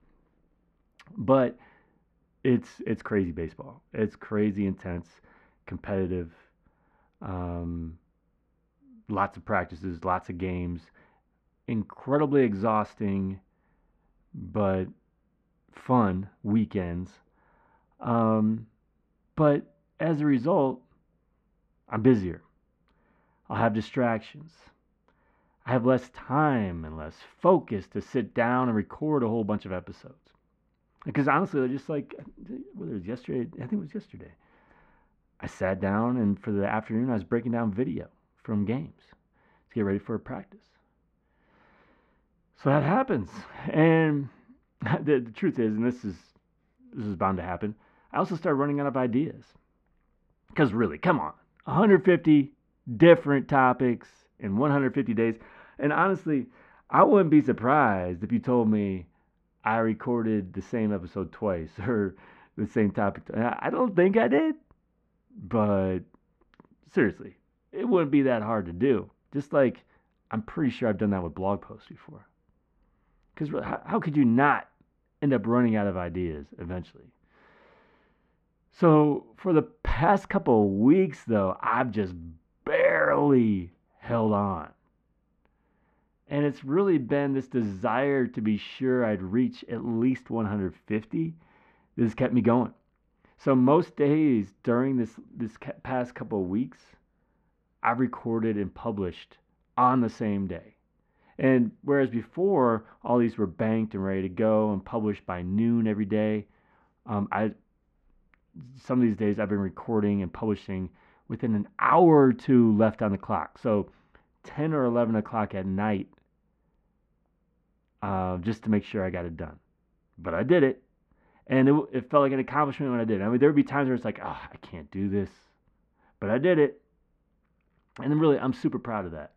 But it's, it's crazy baseball, it's crazy intense, competitive, um, lots of practices, lots of games. Incredibly exhausting but fun weekends. Um but as a result, I'm busier. I'll have distractions. I have less time and less focus to sit down and record a whole bunch of episodes. Because honestly, I just like whether it was yesterday, I think it was yesterday. I sat down and for the afternoon I was breaking down video from games to get ready for a practice. So that happens. And the, the truth is and this is this is bound to happen. I also start running out of ideas. Cuz really, come on. 150 different topics in 150 days. And honestly, I wouldn't be surprised if you told me I recorded the same episode twice or the same topic. I don't think I did. But seriously, it wouldn't be that hard to do. Just like I'm pretty sure I've done that with blog posts before. Because, how could you not end up running out of ideas eventually? So, for the past couple of weeks, though, I've just barely held on. And it's really been this desire to be sure I'd reach at least 150 that has kept me going. So, most days during this, this past couple of weeks, I've recorded and published on the same day. And whereas before, all these were banked and ready to go and published by noon every day, um, I, some of these days I've been recording and publishing within an hour or two left on the clock. So 10 or 11 o'clock at night, uh, just to make sure I got it done. But I did it. And it, it felt like an accomplishment when I did it. I mean, there would be times where it's like, oh, I can't do this. But I did it. And really, I'm super proud of that.